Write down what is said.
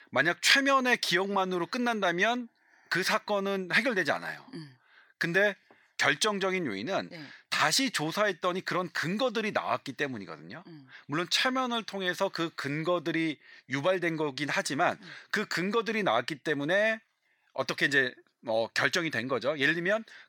만약 최면의 기억만으로 끝난다면 그 사건은 해결되지 않아요. 음. 근데 결정적인 요인은 네. 다시 조사했더니 그런 근거들이 나왔기 때문이거든요. 음. 물론 최면을 통해서 그 근거들이 유발된 거긴 하지만 그 근거들이 나왔기 때문에 어떻게 이제 뭐 결정이 된 거죠 예를 들면